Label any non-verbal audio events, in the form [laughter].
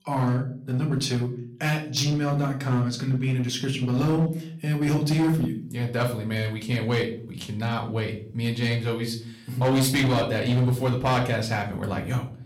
the number two at gmail.com. is going to be in the description below. And we hope to hear from you. Yeah, definitely, man. We can't wait. We cannot wait. Me and James always [laughs] always speak about that. Even before the podcast happened, we're like, yo,